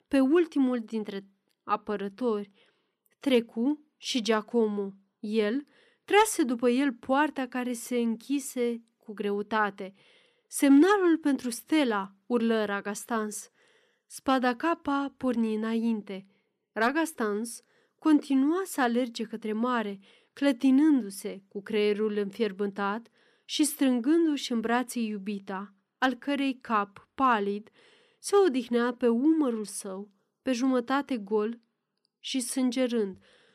pe ultimul dintre apărători, trecu și Giacomo, el, trase după el poarta care se închise cu greutate. Semnalul pentru stela, urlă Ragastans. Spada capa porni înainte. Ragastans continua să alerge către mare, clătinându-se cu creierul înfierbântat și strângându-și în brații iubita, al cărei cap, palid, se odihnea pe umărul său, pe jumătate gol și sângerând,